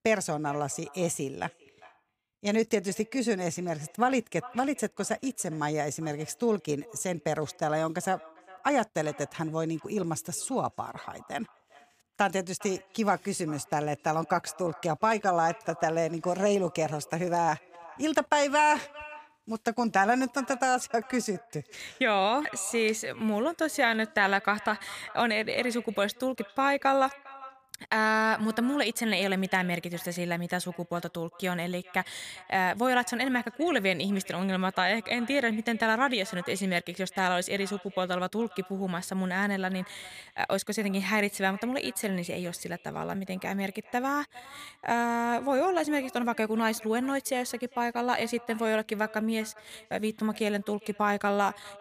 persoonallasi esillä? Ja nyt tietysti kysyn esimerkiksi, että valitsetko sä itse Maija, esimerkiksi tulkin sen perusteella, jonka sä ajattelet, että hän voi ilmaista sua parhaiten? Tämä on tietysti kiva kysymys tälle, että täällä on kaksi tulkkia paikalla, että tälle niin reilukerhosta hyvää iltapäivää. Mutta kun täällä nyt on tätä asiaa kysytty. Joo, siis mulla on tosiaan nyt täällä kahta, on eri, eri sukupuoliset tulkit paikalla. Äh, mutta mulle itselle ei ole mitään merkitystä sillä, mitä sukupuolta tulkki on. Eli äh, voi olla, että se on enemmän ehkä kuulevien ihmisten ongelma tai ehkä en tiedä, miten täällä radiossa nyt esimerkiksi, jos täällä olisi eri sukupuolta oleva tulkki puhumassa mun äänellä, niin äh, olisiko se jotenkin häiritsevää. Mutta mulle itselleni niin se ei ole sillä tavalla mitenkään merkittävää. Äh, voi olla esimerkiksi, että on vaikka joku naisluennoitsija jossakin paikalla ja sitten voi ollakin vaikka mies viittomakielen tulkki paikalla.